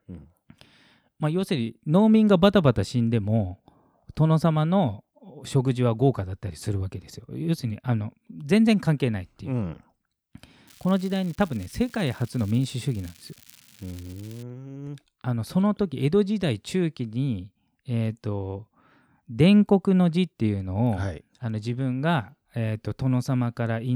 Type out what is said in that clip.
まあ、要するに農民がバタバタ死んでも殿様の食事は豪華だったりすするわけですよ要するにあの全然関係ないっていう、うん、この時代に多分ね世界初の民主主義なんですよあのその時江戸時代中期にえー、と殿国の字っていうのを、はい、あの自分が、えー、と殿様から